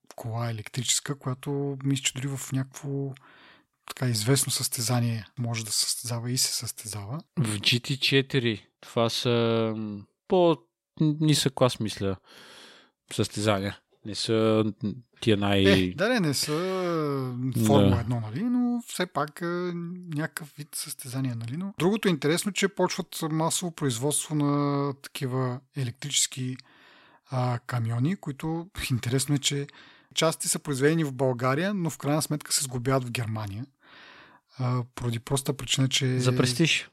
кола електрическа, която мисля, дори в някакво така, известно състезание, може да състезава и се състезава. В GT-4, това са по нисък мисля състезания. Не са тия най. Е, да, не са формула no. едно, нали, но все пак някакъв вид състезание. Нали. Но... Другото е интересно че почват масово производство на такива електрически а, камиони, които интересно е, че части са произведени в България, но в крайна сметка се сглобяват в Германия. А, поради проста причина, че. За престиж.